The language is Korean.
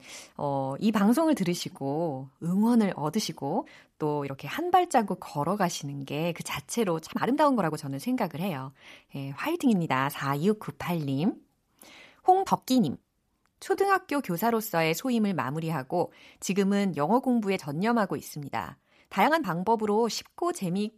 어, 이 방송을 들으시고, 응원을 얻으시고, 또, 이렇게 한 발자국 걸어가시는 게그 자체로 참 아름다운 거라고 저는 생각을 해요. 예, 화이팅입니다. 4698님. 홍덕기님. 초등학교 교사로서의 소임을 마무리하고, 지금은 영어 공부에 전념하고 있습니다. 다양한 방법으로 쉽고